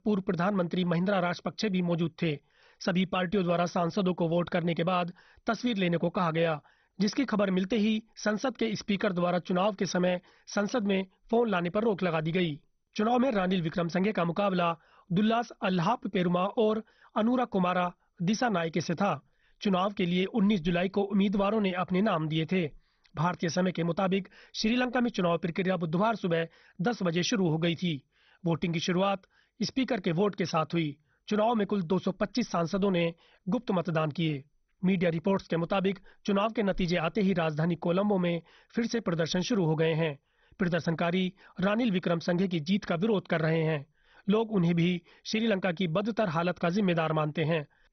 पूर्व प्रधानमंत्री महिन्द्रा राजपक्षे भी मौजूद थे सभी पार्टियों द्वारा सांसदों को वोट करने के बाद तस्वीर लेने को कहा गया जिसकी खबर मिलते ही संसद के स्पीकर द्वारा चुनाव के समय संसद में फोन लाने पर रोक लगा दी गई चुनाव में रानिल विक्रम संघे का मुकाबला दुल्लास अल्लाप पेरुमा और अनुरा कुमारा दिसा नायके से था चुनाव के लिए 19 जुलाई को उम्मीदवारों ने अपने नाम दिए थे भारतीय समय के मुताबिक श्रीलंका में चुनाव प्रक्रिया बुधवार सुबह दस बजे शुरू हो गई थी वोटिंग की शुरुआत स्पीकर के वोट के साथ हुई चुनाव में कुल 225 सांसदों ने गुप्त मतदान किए मीडिया रिपोर्ट्स के मुताबिक चुनाव के नतीजे आते ही राजधानी कोलंबो में फिर से प्रदर्शन शुरू हो गए हैं प्रदर्शनकारी रानिल विक्रम संघे की जीत का विरोध कर रहे हैं लोग उन्हें भी श्रीलंका की बदतर हालत का जिम्मेदार मानते हैं